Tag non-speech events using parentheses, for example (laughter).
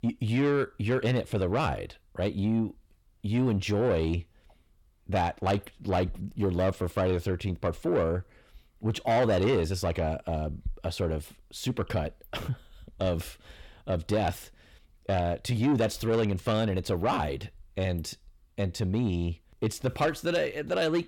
You're you're in it for the ride, right? You you enjoy that like like your love for Friday the Thirteenth Part Four, which all that is is like a, a a sort of supercut (laughs) of of death. Uh, to you, that's thrilling and fun, and it's a ride. And, and to me, it's the parts that I, that I